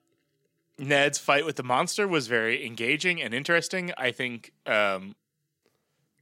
Ned's fight with the monster was very engaging and interesting. I think um,